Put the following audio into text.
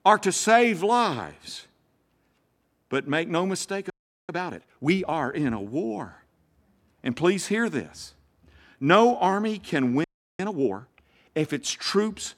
are to save lives. But make no mistake about it, we are in a war. And please hear this. No army can win a war if its troops